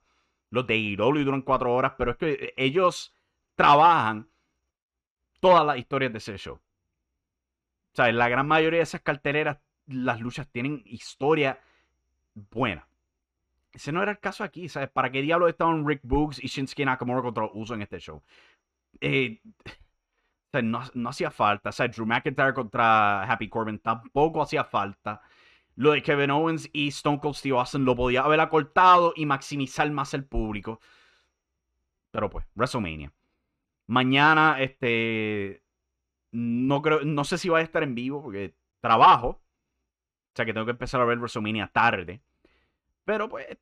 Los de Iroli duran cuatro horas, pero es que ellos trabajan todas las historias de ese show. O sea, la gran mayoría de esas carteleras, las luchas tienen historia buena. Ese no era el caso aquí, ¿sabes? ¿Para qué diablos estaban Rick Boogs y Shinsuke Nakamura contra Uso en este show? Eh, o sea, no, no hacía falta. O sea, Drew McIntyre contra Happy Corbin tampoco hacía falta. Lo de Kevin Owens y Stone Cold Steve Austin lo podía haber acortado y maximizar más el público. Pero pues, WrestleMania. Mañana, este... No, creo, no sé si va a estar en vivo porque trabajo o sea que tengo que empezar a ver WrestleMania tarde pero pues